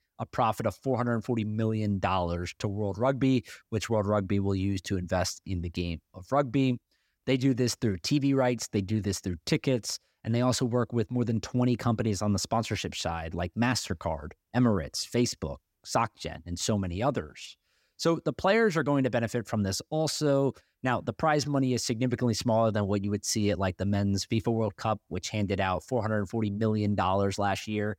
a profit of $440 million to World Rugby, which World Rugby will use to invest in the game of rugby. They do this through TV rights, they do this through tickets. And they also work with more than 20 companies on the sponsorship side, like MasterCard, Emirates, Facebook, SockGen, and so many others. So the players are going to benefit from this also. Now, the prize money is significantly smaller than what you would see at like the men's FIFA World Cup, which handed out $440 million last year.